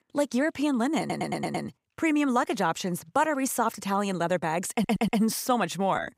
like European linen, premium luggage options, buttery soft Italian leather bags, and so much more.